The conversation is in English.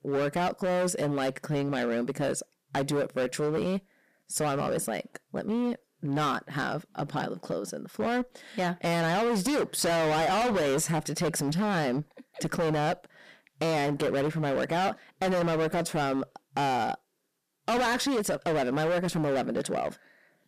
workout clothes and like cleaning my room because I do it virtually. So I'm always like, let me not have a pile of clothes in the floor. Yeah, and I always do. So I always have to take some time to clean up and get ready for my workout. And then my workout's from uh oh, actually it's eleven. My workout's from eleven to twelve.